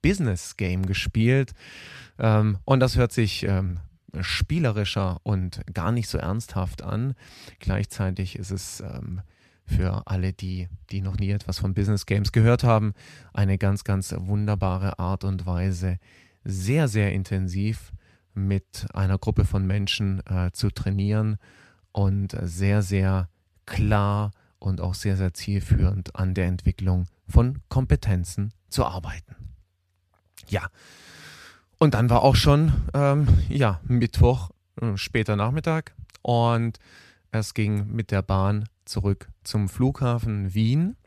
Business-Game gespielt und das hört sich spielerischer und gar nicht so ernsthaft an. Gleichzeitig ist es für alle, die, die noch nie etwas von Business-Games gehört haben, eine ganz, ganz wunderbare Art und Weise, sehr, sehr intensiv mit einer Gruppe von Menschen zu trainieren und sehr, sehr klar und auch sehr sehr zielführend an der Entwicklung von Kompetenzen zu arbeiten. Ja, und dann war auch schon ähm, ja Mittwoch später Nachmittag und es ging mit der Bahn zurück zum Flughafen Wien